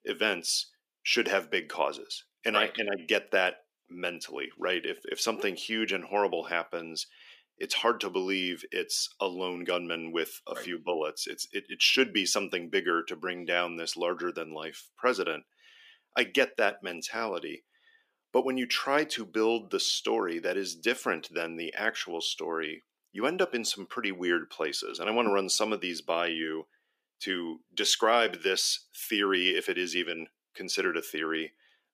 events should have big causes. And, right. I, and I get that mentally, right? If, if something huge and horrible happens, it's hard to believe it's a lone gunman with a right. few bullets. It's, it, it should be something bigger to bring down this larger-than-life president. I get that mentality. But when you try to build the story that is different than the actual story, you end up in some pretty weird places, and I want to run some of these by you to describe this theory, if it is even considered a theory.